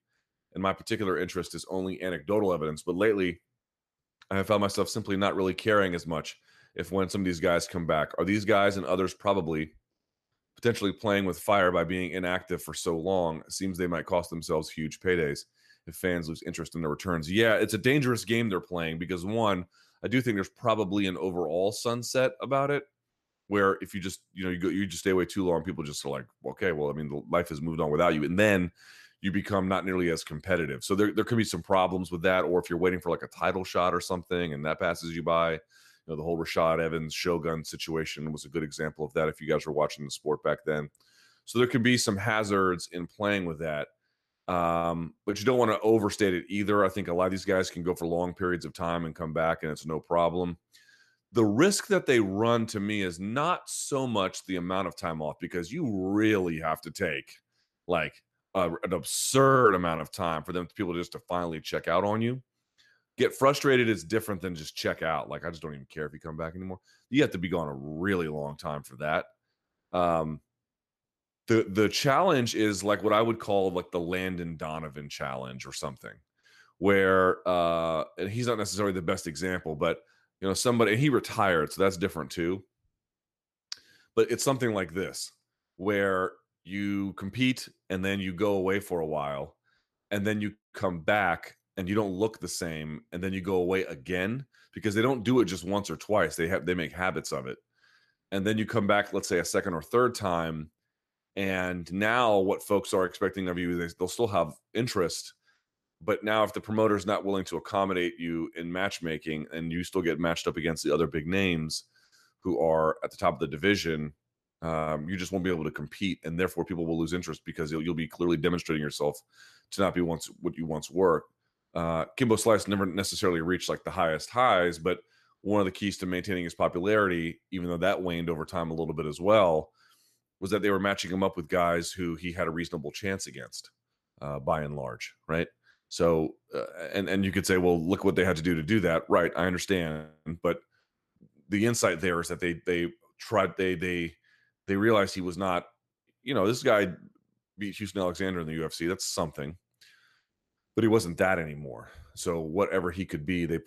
and my particular interest is only anecdotal evidence, but lately I have found myself simply not really caring as much if when some of these guys come back. Are these guys and others probably potentially playing with fire by being inactive for so long? It seems they might cost themselves huge paydays. If fans lose interest in the returns yeah it's a dangerous game they're playing because one i do think there's probably an overall sunset about it where if you just you know you go, you just stay away too long people just are like okay well i mean life has moved on without you and then you become not nearly as competitive so there, there could be some problems with that or if you're waiting for like a title shot or something and that passes you by you know the whole rashad evans shogun situation was a good example of that if you guys were watching the sport back then so there could be some hazards in playing with that um, but you don't want to overstate it either. I think a lot of these guys can go for long periods of time and come back, and it's no problem. The risk that they run to me is not so much the amount of time off because you really have to take like a, an absurd amount of time for them to people just to finally check out on you. Get frustrated is different than just check out. Like, I just don't even care if you come back anymore. You have to be gone a really long time for that. Um, the, the challenge is like what I would call like the Landon Donovan challenge or something, where uh, and he's not necessarily the best example, but you know somebody and he retired so that's different too. But it's something like this where you compete and then you go away for a while, and then you come back and you don't look the same, and then you go away again because they don't do it just once or twice. They have they make habits of it, and then you come back, let's say a second or third time and now what folks are expecting of you is they'll still have interest but now if the promoter is not willing to accommodate you in matchmaking and you still get matched up against the other big names who are at the top of the division um, you just won't be able to compete and therefore people will lose interest because you'll, you'll be clearly demonstrating yourself to not be once what you once were uh, kimbo slice never necessarily reached like the highest highs but one of the keys to maintaining his popularity even though that waned over time a little bit as well was that they were matching him up with guys who he had a reasonable chance against, uh, by and large, right? So, uh, and and you could say, well, look what they had to do to do that, right? I understand, but the insight there is that they they tried they they they realized he was not, you know, this guy beat Houston Alexander in the UFC. That's something, but he wasn't that anymore. So whatever he could be, they